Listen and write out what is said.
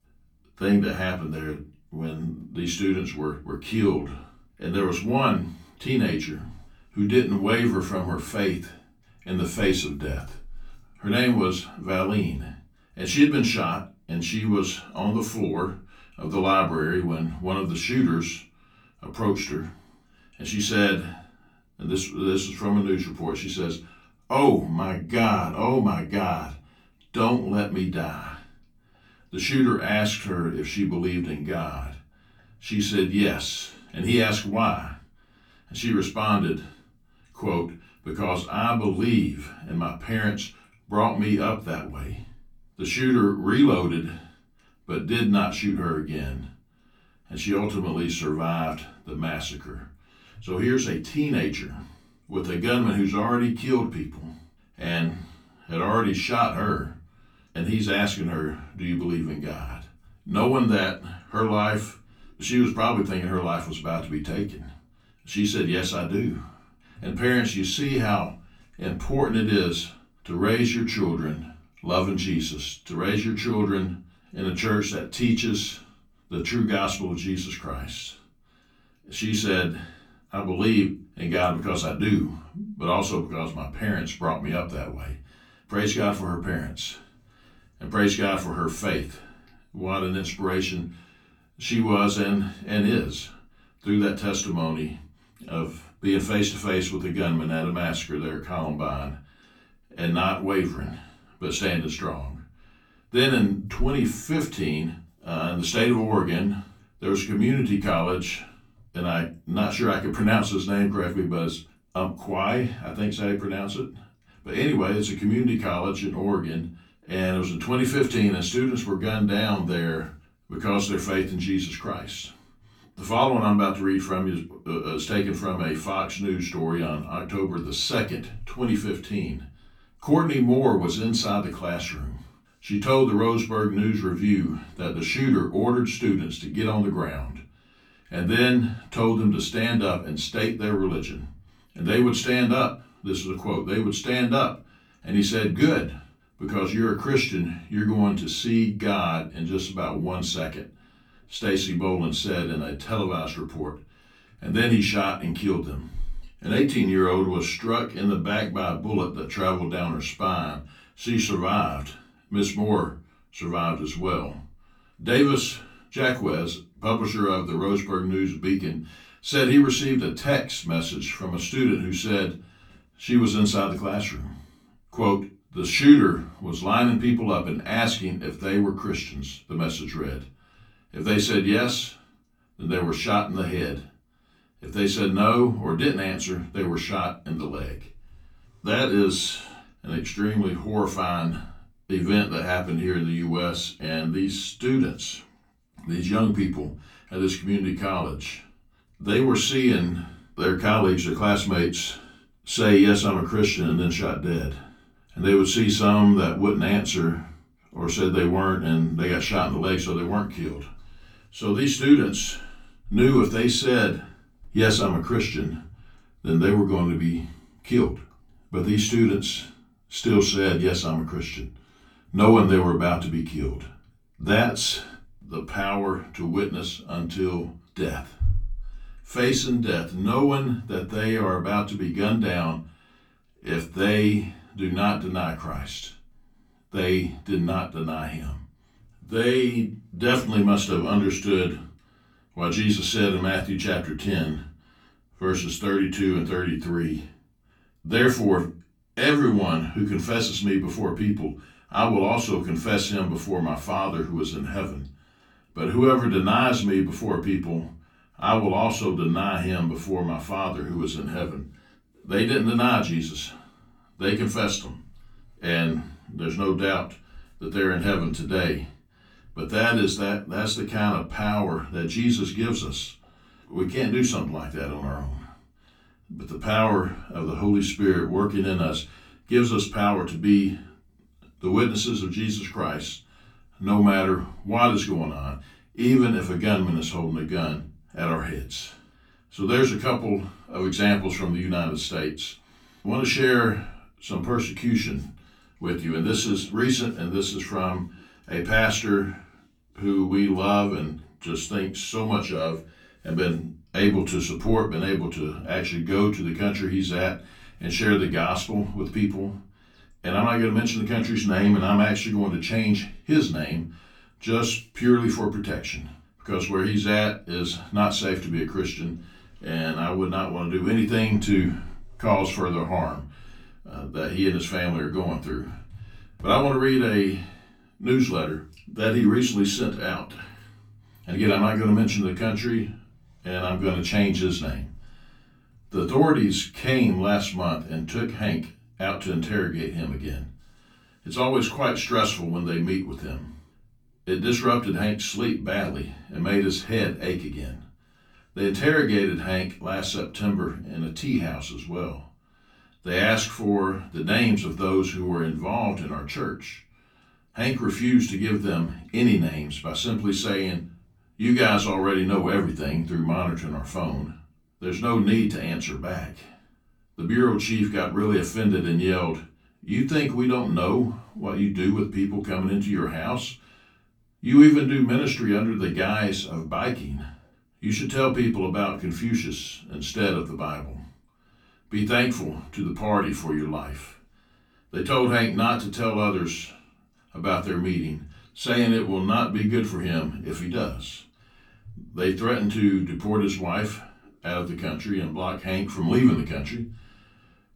Thing that happened there when these students were, were killed. And there was one teenager who didn't waver from her faith in the face of death. Her name was Valine. And she had been shot and she was on the floor of the library when one of the shooters approached her. And she said, and this, this is from a news report, she says, Oh my God, oh my God, don't let me die. The shooter asked her if she believed in God. She said yes. And he asked why. And she responded, quote, Because I believe, and my parents brought me up that way. The shooter reloaded, but did not shoot her again. And she ultimately survived the massacre. So here's a teenager with a gunman who's already killed people and had already shot her. And he's asking her, Do you believe in God? Knowing that her life, she was probably thinking her life was about to be taken. She said, Yes, I do. And parents, you see how important it is to raise your children loving Jesus, to raise your children in a church that teaches the true gospel of Jesus Christ. She said, I believe in God because I do, but also because my parents brought me up that way. Praise God for her parents. And praise God for her faith. What an inspiration she was and, and is through that testimony of being face to face with a gunman at a massacre there at Columbine and not wavering, but standing strong. Then in 2015, uh, in the state of Oregon, there was a community college, and I'm not sure I could pronounce his name correctly, but it's Umpquai, I think is how you pronounce it. But anyway, it's a community college in Oregon. And it was in 2015, and students were gunned down there because of their faith in Jesus Christ. The following I'm about to read from you is, uh, is taken from a Fox News story on October the 2nd, 2015. Courtney Moore was inside the classroom. She told the Roseburg News Review that the shooter ordered students to get on the ground and then told them to stand up and state their religion. And they would stand up. This is a quote they would stand up. And he said, Good. Because you're a Christian, you're going to see God in just about one second, Stacy Boland said in a televised report. And then he shot and killed them. An eighteen year old was struck in the back by a bullet that traveled down her spine. She survived. Miss Moore survived as well. Davis Jackwes, publisher of the Roseburg News Beacon, said he received a text message from a student who said she was inside the classroom. Quote the shooter was lining people up and asking if they were Christians, the message read. If they said yes, then they were shot in the head. If they said no or didn't answer, they were shot in the leg. That is an extremely horrifying event that happened here in the U.S. And these students, these young people at this community college, they were seeing their colleagues, their classmates, say, Yes, I'm a Christian, and then shot dead. And they would see some that wouldn't answer or said they weren't, and they got shot in the leg, so they weren't killed. So these students knew if they said, Yes, I'm a Christian, then they were going to be killed. But these students still said, Yes, I'm a Christian, knowing they were about to be killed. That's the power to witness until death, facing death, knowing that they are about to be gunned down if they. Do not deny Christ. They did not deny Him. They definitely must have understood what Jesus said in Matthew chapter ten, verses thirty-two and thirty-three. Therefore, everyone who confesses Me before people, I will also confess him before My Father who is in heaven. But whoever denies Me before people, I will also deny him before My Father who is in heaven. They didn't deny Jesus they confessed them and there's no doubt that they're in heaven today but that is that that's the kind of power that Jesus gives us we can't do something like that on our own but the power of the holy spirit working in us gives us power to be the witnesses of Jesus Christ no matter what is going on even if a gunman is holding a gun at our heads so there's a couple of examples from the United States I want to share some persecution with you. And this is recent, and this is from a pastor who we love and just think so much of, and been able to support, been able to actually go to the country he's at and share the gospel with people. And I'm not going to mention the country's name, and I'm actually going to change his name just purely for protection, because where he's at is not safe to be a Christian, and I would not want to do anything to cause further harm. Uh, that he and his family are going through. But I want to read a newsletter that he recently sent out. And again, I'm not going to mention the country, and I'm going to change his name. The authorities came last month and took Hank out to interrogate him again. It's always quite stressful when they meet with him. It disrupted Hank's sleep badly and made his head ache again. They interrogated Hank last September in a tea house as well. They asked for the names of those who were involved in our church. Hank refused to give them any names by simply saying, You guys already know everything through monitoring our phone. There's no need to answer back. The bureau chief got really offended and yelled, You think we don't know what you do with people coming into your house? You even do ministry under the guise of biking. You should tell people about Confucius instead of the Bible. Be thankful to the party for your life. They told Hank not to tell others about their meeting, saying it will not be good for him if he does. They threatened to deport his wife out of the country and block Hank from leaving the country.